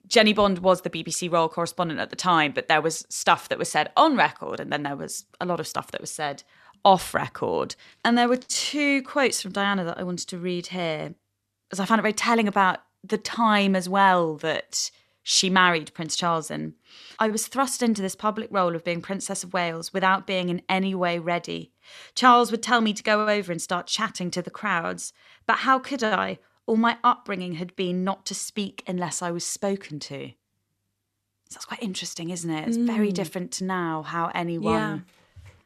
Jenny Bond was the BBC role correspondent at the time, but there was stuff that was said on record, and then there was a lot of stuff that was said off record. And there were two quotes from Diana that I wanted to read here, as I found it very telling about the time as well that she married Prince Charles in. I was thrust into this public role of being Princess of Wales without being in any way ready. Charles would tell me to go over and start chatting to the crowds, but how could I? All my upbringing had been not to speak unless I was spoken to. So that's quite interesting, isn't it? It's mm. very different to now how anyone yeah.